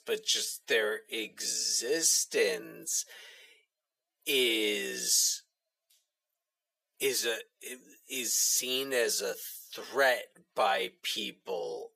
but just their existence is is a, is seen as a threat by people